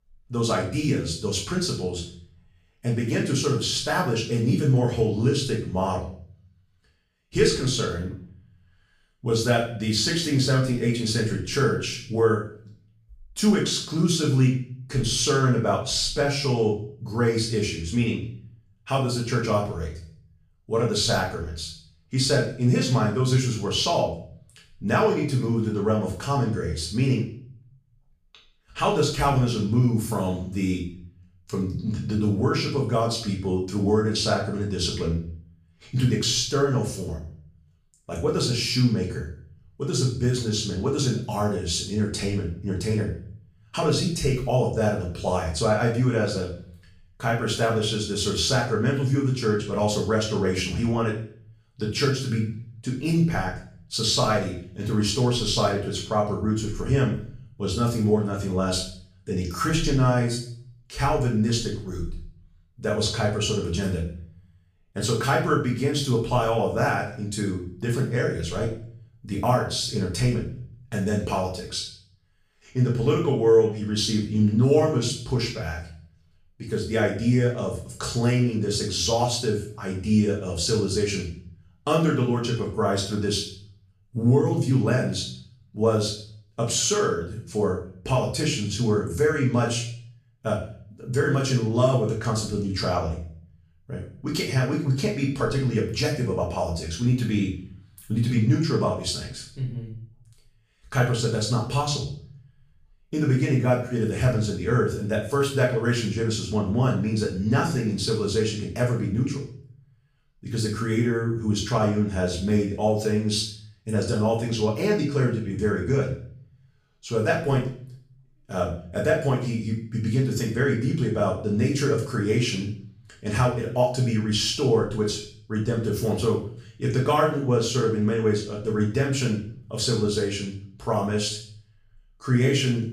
those ideas those principles and began to sort of establish an even more holistic model his concern was that the 16th 17th 18th century church were too exclusively concerned about special grace issues meaning how does the church operate what are the sacraments he said in his mind those issues were solved now we need to move into the realm of common grace, meaning, how does Calvinism move from the from the, the worship of God's people through word and sacrament and discipline into the external form? Like, what does a shoemaker, what does a businessman, what does an artist, an entertainment entertainer, how does he take all of that and apply it? So I, I view it as a Kuyper establishes this sort of sacramental view of the church, but also restorational. He wanted the church to be to impact. Society and to restore society to its proper roots, which for him was nothing more, nothing less than a Christianized Calvinistic root. That was Kuiper's sort of agenda. And so Kuiper begins to apply all of that into different areas, right? The arts, entertainment, and then politics. In the political world, he received enormous pushback because the idea of claiming this exhaustive idea of civilization under the Lordship of Christ through this. Worldview lens was absurd for politicians who were very much, uh, very much in love with the concept of neutrality. Right? We can't have, we, we can't be particularly objective about politics. We need to be, we need to be neutral about these things. Mm-hmm. Kuiper said that's not possible. In the beginning, God created the heavens and the earth, and that first declaration, Genesis one one, means that nothing in civilization can ever be neutral, because the Creator, who is Triune, has made all things and has done all things well and declared to be very good so at that point uh, at that point he, he, he began to think very deeply about the nature of creation and how it ought to be restored to its redemptive form so if the garden was sort of in many ways uh, the redemption of civilization promised creation